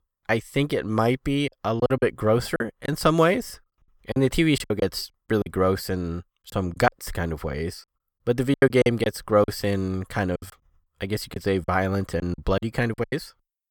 I think it might be a little bit grosser in some ways. And the TV show gets really gross in some guts kind of ways. But the video game gets gross in kind of, I guess you could say, violent and bloody kind of ways.